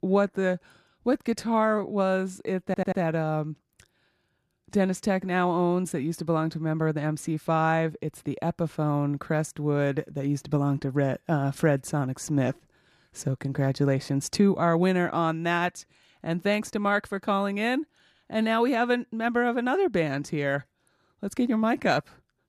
what the what guitar was it that um, Dennis Tech now owns that used to belong to a member of the MC5. It's the epiphone Crestwood that used to belong to Red, uh, Fred Sonic Smith. So congratulations to our winner on that and thanks to Mark for calling in. And now we have a member of another band here. Let's get your mic up.